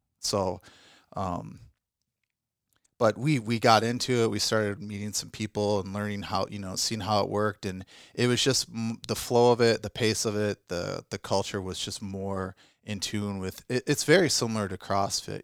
So, um, but we we got into it. We started meeting some people and learning how you know, seeing how it worked. And it was just the flow of it, the pace of it, the the culture was just more in tune with. It, it's very similar to CrossFit.